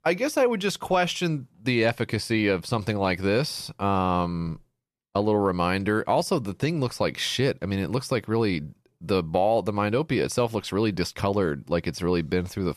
I guess I would just question the efficacy of something like this. Um a little reminder. Also the thing looks like shit. I mean it looks like really the ball the Mindopia itself looks really discolored, like it's really been through the